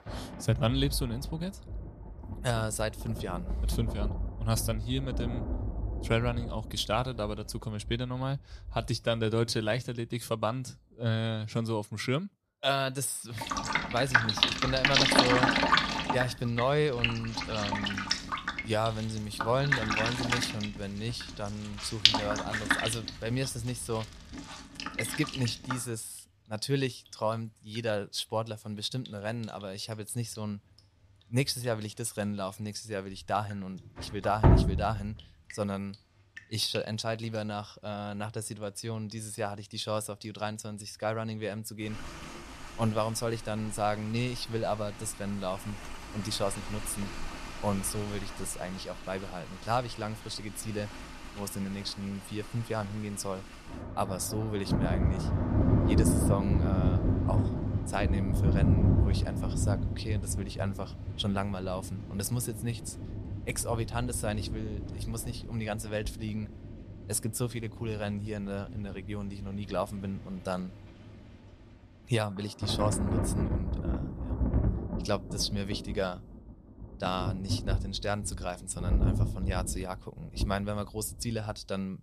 Seit wann lebst du in Innsbruck jetzt? Äh, seit fünf Jahren, seit fünf Jahren. Und hast dann hier mit dem Trailrunning auch gestartet, aber dazu kommen wir später noch mal. Hat dich dann der deutsche Leichtathletikverband äh, schon so auf dem Schirm? Äh, das weiß ich nicht. Ich bin da immer noch so, ja, ich bin neu und ähm, ja, wenn sie mich wollen, dann wollen sie mich und wenn nicht, dann suche ich mir was anderes. Also bei mir ist es nicht so, es gibt nicht dieses Natürlich träumt jeder Sportler von bestimmten Rennen, aber ich habe jetzt nicht so ein. Nächstes Jahr will ich das Rennen laufen, nächstes Jahr will ich dahin und ich will dahin, ich will dahin, sondern ich entscheide lieber nach äh, nach der Situation. Dieses Jahr hatte ich die Chance, auf die U23 Skyrunning WM zu gehen und warum soll ich dann sagen, nee, ich will aber das Rennen laufen und die Chance nicht nutzen? Und so will ich das eigentlich auch beibehalten. Klar habe ich langfristige Ziele, wo es in den nächsten vier fünf Jahren hingehen soll, aber so will ich mir eigentlich. Jede Saison äh, auch Zeit nehmen für Rennen, wo ich einfach sage, okay, das will ich einfach schon lang mal laufen. Und es muss jetzt nichts Exorbitantes sein. Ich will, ich muss nicht um die ganze Welt fliegen. Es gibt so viele coole Rennen hier in der, in der Region, die ich noch nie gelaufen bin. Und dann ja, will ich die Chancen nutzen. Und äh, ja, ich glaube, das ist mir wichtiger, da nicht nach den Sternen zu greifen, sondern einfach von Jahr zu Jahr gucken. Ich meine, wenn man große Ziele hat, dann